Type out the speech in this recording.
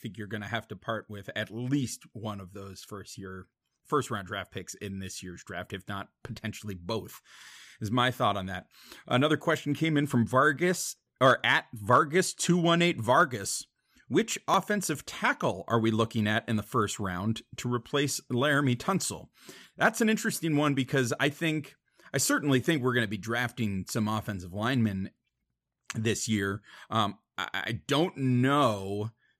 you're going to have to part with at least one of those first year first round draft picks in this year's draft, if not potentially both is my thought on that. Another question came in from Vargas or at Vargas 218 Vargas, which offensive tackle are we looking at in the first round to replace Laramie Tunsell? That's an interesting one because I think, I certainly think we're going to be drafting some offensive linemen this year. Um, I don't know